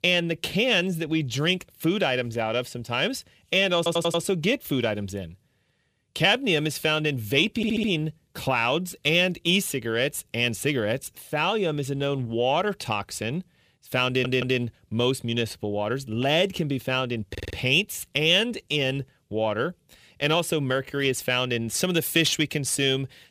and the cans that we drink food items out of sometimes and also get food items in. Cadmium is found in vaping clouds and e cigarettes and cigarettes. Thallium is a known water toxin. Found in most municipal waters. Lead can be found in paints and in water. And also, mercury is found in some of the fish we consume,